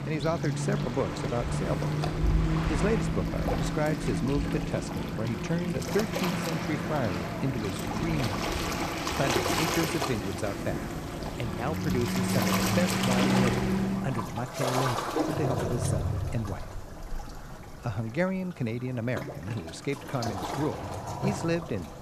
and he's authored several books about sailboats. His latest book, however, describes his move to Tuscany, where he turned a thirteenth century friary into his dream house, planted acres of vineyards out back, and now produces some of the best wine in Italy under the Mate label with the help of his son and wife. A Hungarian Canadian American who escaped communist rule, he's lived in